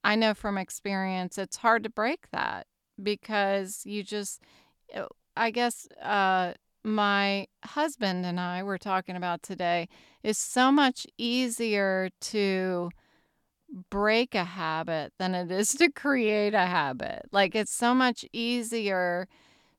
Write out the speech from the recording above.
I know from experience it's hard to break that because you just. It, I guess uh, my husband and I were talking about today is so much easier to break a habit than it is to create a habit. Like it's so much easier